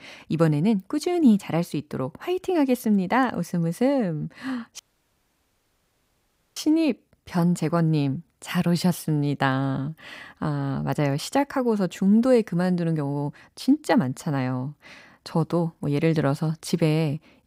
이번에는 꾸준히 잘할 수 있도록 화이팅 하겠습니다. 웃음 웃음. 신입 변재권 님, 잘 오셨습니다. 아, 맞아요. 시작하고서 중도에 그만두는 경우 진짜 많잖아요. 저도, 뭐, 예를 들어서 집에